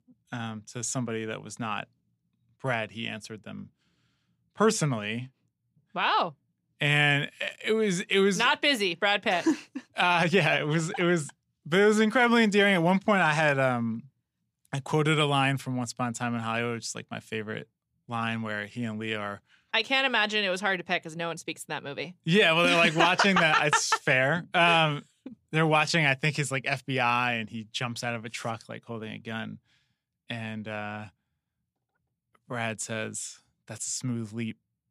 um, to somebody that was not brad he answered them personally wow and it was it was not busy brad pitt uh, yeah it was it was but it was incredibly endearing at one point i had um I quoted a line from Once Upon a Time in Hollywood, which is like my favorite line, where he and Lee are. I can't imagine it was hard to pick because no one speaks in that movie. Yeah, well, they're like watching that. it's fair. Um, they're watching. I think he's like FBI, and he jumps out of a truck like holding a gun, and uh, Brad says that's a smooth leap.